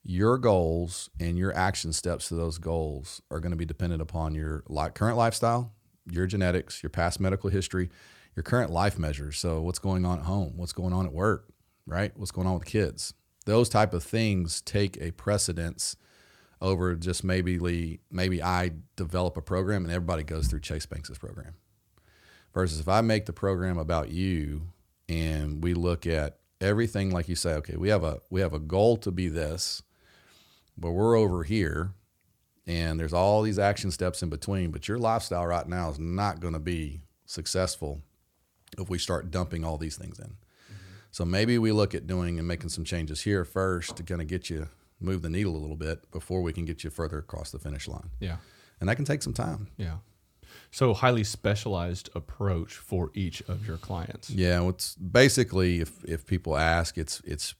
Your goals and your action steps to those goals are going to be dependent upon your life, current lifestyle, your genetics, your past medical history, your current life measures. So, what's going on at home? What's going on at work? Right? What's going on with the kids? Those type of things take a precedence over just maybe. Lee, maybe I develop a program and everybody goes through Chase Banks's program. Versus, if I make the program about you and we look at everything like you say. Okay, we have a we have a goal to be this. But we're over here, and there's all these action steps in between. But your lifestyle right now is not gonna be successful if we start dumping all these things in. Mm-hmm. So maybe we look at doing and making some changes here first to kind of get you, move the needle a little bit before we can get you further across the finish line. Yeah. And that can take some time. Yeah so highly specialized approach for each of your clients yeah well it's basically if, if people ask it's, it's